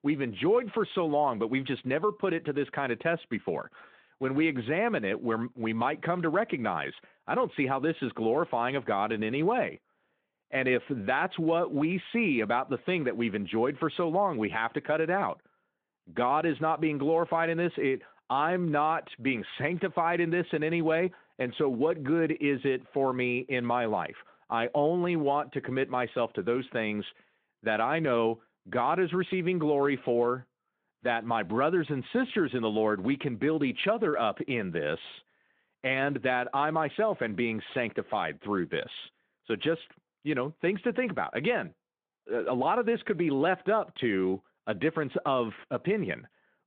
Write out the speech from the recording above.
we've enjoyed for so long, but we've just never put it to this kind of test before when we examine it we're, we might come to recognize i don't see how this is glorifying of god in any way and if that's what we see about the thing that we've enjoyed for so long we have to cut it out god is not being glorified in this it i'm not being sanctified in this in any way and so what good is it for me in my life i only want to commit myself to those things that i know god is receiving glory for that my brothers and sisters in the Lord we can build each other up in this and that i myself am being sanctified through this so just you know things to think about again a lot of this could be left up to a difference of opinion